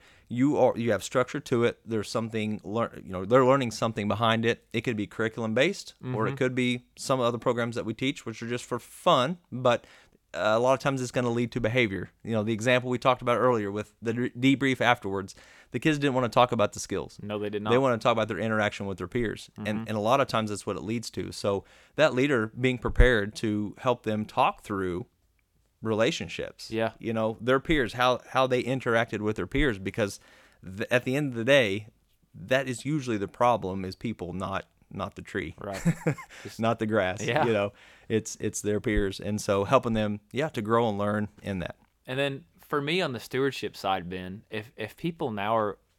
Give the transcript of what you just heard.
You are you have structure to it. There's something learn. You know they're learning something behind it. It could be curriculum based, mm-hmm. or it could be some other programs that we teach, which are just for fun. But a lot of times it's going to lead to behavior you know the example we talked about earlier with the de- debrief afterwards the kids didn't want to talk about the skills no they didn't they want to talk about their interaction with their peers mm-hmm. and and a lot of times that's what it leads to so that leader being prepared to help them talk through relationships yeah you know their peers how how they interacted with their peers because th- at the end of the day that is usually the problem is people not. Not the tree, right? Just, Not the grass. Yeah. you know, it's it's their peers, and so helping them, yeah, to grow and learn in that. And then for me on the stewardship side, Ben, if if people now are,